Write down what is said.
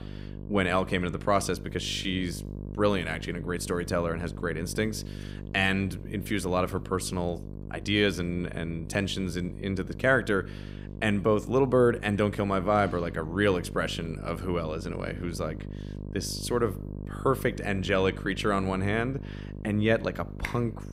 when elle came into the process because she's brilliant actually and a great storyteller and has great instincts and infuse a lot of her personal ideas and, and tensions in, into the character and both little bird and don't kill my vibe are like a real expression of who ella is in a way who's like this sort of perfect angelic creature on one hand and yet like a punk